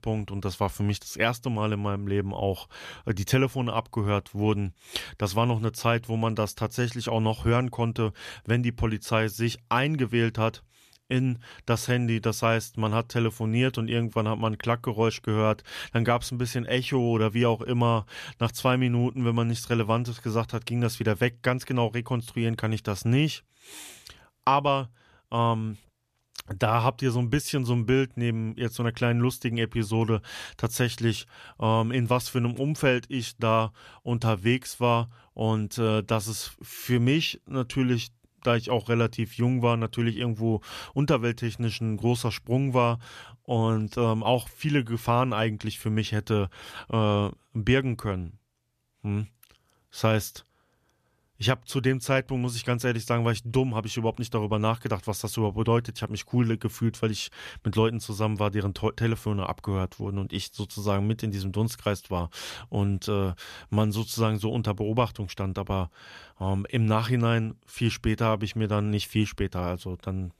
und das war für mich das erste Mal in meinem Leben auch die Telefone abgehört wurden. Das war noch eine Zeit, wo man das tatsächlich auch noch hören konnte, wenn die Polizei sich eingewählt hat. In das Handy. Das heißt, man hat telefoniert und irgendwann hat man ein Klackgeräusch gehört. Dann gab es ein bisschen Echo oder wie auch immer. Nach zwei Minuten, wenn man nichts Relevantes gesagt hat, ging das wieder weg. Ganz genau rekonstruieren kann ich das nicht. Aber ähm, da habt ihr so ein bisschen so ein Bild neben jetzt so einer kleinen lustigen Episode tatsächlich ähm, in was für einem Umfeld ich da unterwegs war. Und äh, das ist für mich natürlich. Da ich auch relativ jung war, natürlich irgendwo unterwelttechnisch ein großer Sprung war und ähm, auch viele Gefahren eigentlich für mich hätte äh, birgen können. Hm? Das heißt. Ich habe zu dem Zeitpunkt, muss ich ganz ehrlich sagen, war ich dumm. Habe ich überhaupt nicht darüber nachgedacht, was das überhaupt bedeutet. Ich habe mich cool gefühlt, weil ich mit Leuten zusammen war, deren Telefone abgehört wurden und ich sozusagen mit in diesem Dunstkreis war und äh, man sozusagen so unter Beobachtung stand. Aber ähm, im Nachhinein, viel später, habe ich mir dann nicht viel später, also dann,